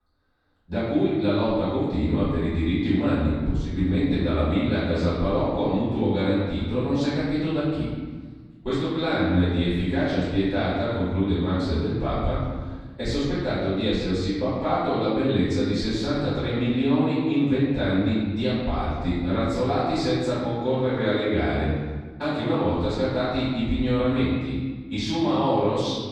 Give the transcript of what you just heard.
Da cui la lotta continua per i diritti umani, possibilmente dalla villa a Casalpalocco Palocco a mutuo garantito non si è capito da chi. Questo clan di efficacia spietata, conclude Max del Papa, è sospettato di essersi pappato la bellezza di 63 milioni in 20 anni di appalti, razzolati senza concorrere alle gare, anche una volta scattati i pignoramenti. I suma oros